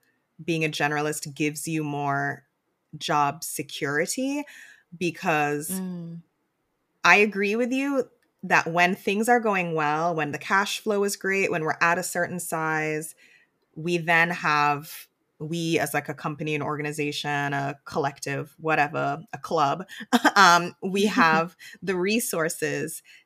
being a generalist gives you more job security, because mm. I agree with you that when things are going well, when the cash flow is great, when we're at a certain size, we then have we as like a company, an organization, a collective, whatever, a club um, we have the resources